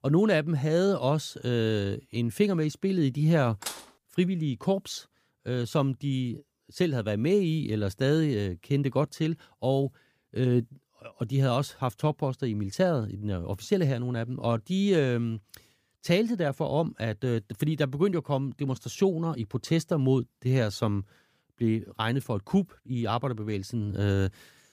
og nogle af dem havde også øh, en finger med i spillet i de her frivillige korps, øh, som de selv havde været med i, eller stadig øh, kendte godt til, og øh, og de havde også haft topposter i militæret, i den officielle her, nogle af dem. Og de øh, talte derfor om, at øh, fordi der begyndte at komme demonstrationer i protester mod det her, som blev regnet for et kub i arbejderbevægelsen. Øh,